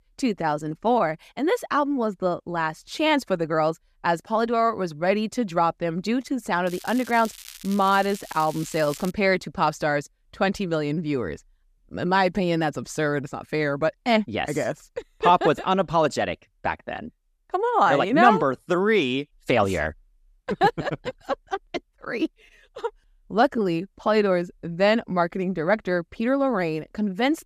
and this album was the last chance for the girls as polydor was ready to drop them due to the sound of the underground's modest album sales compared to popstars 20 million viewers in my opinion that's absurd it's not fair but eh. yes i guess pop was unapologetic back then come on They're like you know? number three failure three. Luckily, Polydor's then marketing director, Peter Lorraine, convinced